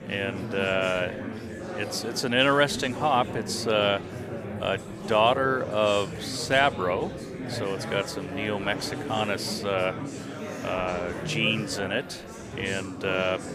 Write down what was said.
And, uh, it's, it's an interesting hop. It's, uh, a daughter of Sabro. So it's got some Neo-Mexicanus, uh, uh, genes in it. And,